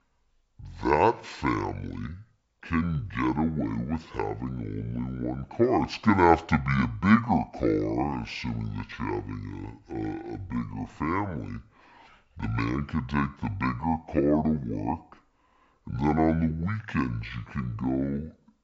that family can get away with having only one car it's going to have to be a bigger car assuming that you're having a, a bigger family the man can take the bigger car to work and then on the weekends you can go